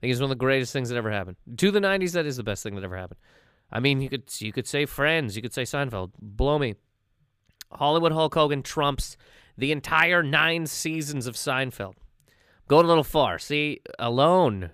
think it's one of the greatest things that ever happened. To the 90s, that is the best thing that ever happened. I mean, you could, you could say Friends, you could say Seinfeld. Blow me. Hollywood Hulk Hogan trumps the entire nine seasons of Seinfeld. Going a little far. See, alone,